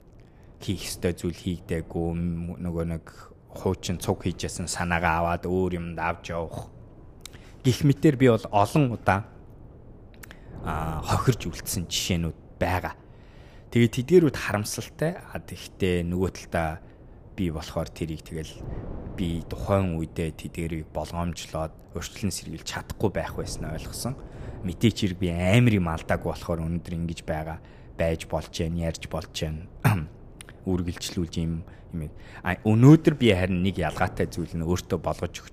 хийх хөстэй зүйл хийдэг нөгөө нэг хуучин цуг хийжсэн санаагаа аваад өөр юмд авч явах гих метр би бол олон удаа а хохирж үлдсэн жишээнүүд байгаа тэгээд тэдгэрүүд харамсалтай гэхдээ нөгөө тал та би болохоор тэрийг тэгэл би тухайн үедээ тэдгэрийг болгоомжлоод урьдчлан сэргийл чадахгүй байхวэснуу ойлгосон Митий чир би амар юм алдааг болохоор өнөдр ингэж байгаа байж болж тань ярьж болж тань үргэлжлүүлж юм юм аа өнөдр би харин нэг ялгаатай зүйл н өөртөө болгож